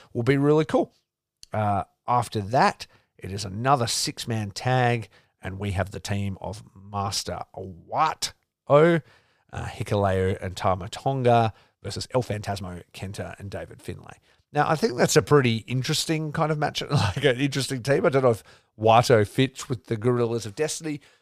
will be really cool. Uh, after that, it is another six-man tag, and we have the team of Master Wat-O, uh, Hikaleo and Tama Tonga, versus El Phantasmo, Kenta and David Finlay. Now I think that's a pretty interesting kind of match like an interesting team. I don't know if Wato fits with the Gorillas of Destiny,